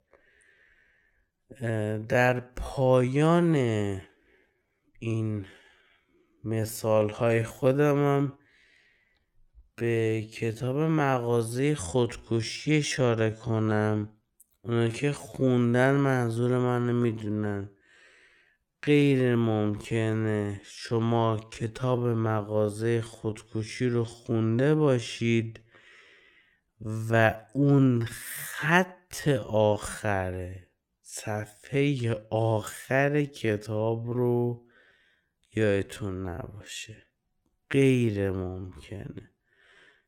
در پایان این مثال های به کتاب مغازه خودکشی اشاره کنم اونا که خوندن منظور منو میدونن غیر ممکنه شما کتاب مغازه خودکشی رو خونده باشید و اون خط آخره صفحه آخر کتاب رو یادتون نباشه غیر ممکنه